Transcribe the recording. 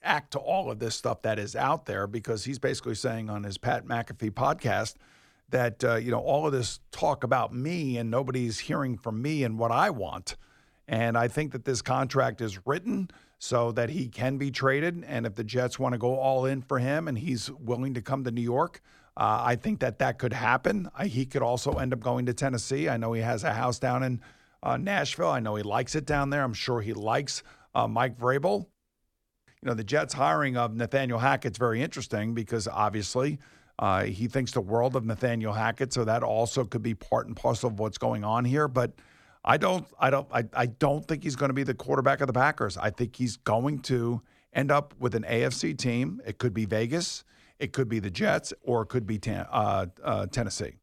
to all of this stuff that is out there because he's basically saying on his Pat McAfee podcast that uh, you know all of this talk about me and nobody's hearing from me and what I want. And I think that this contract is written so that he can be traded. And if the Jets want to go all in for him and he's willing to come to New York, uh, I think that that could happen. Uh, he could also end up going to Tennessee. I know he has a house down in uh, Nashville. I know he likes it down there. I'm sure he likes uh, Mike Vrabel. You know, the Jets hiring of Nathaniel Hackett's very interesting because obviously uh, he thinks the world of Nathaniel Hackett. So that also could be part and parcel of what's going on here. But. I don't, I don't, I I don't think he's going to be the quarterback of the Packers. I think he's going to end up with an AFC team. It could be Vegas, it could be the Jets, or it could be ten, uh, uh, Tennessee.